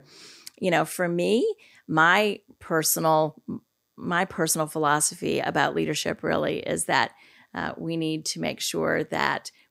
You know, for me, my personal my personal philosophy about leadership really is that uh, we need to make sure that